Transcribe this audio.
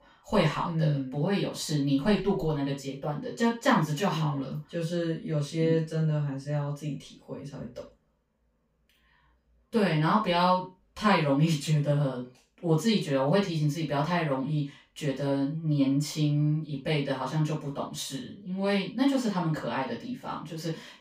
会好的，嗯、不会有事，你会度过那个阶段的，就这样子就好了、嗯。就是有些真的还是要自己体会、嗯、才会懂。对，然后不要太容易觉得，我自己觉得我会提醒自己不要太容易觉得年轻一辈的好像就不懂事，因为那就是他们可爱的地方，就是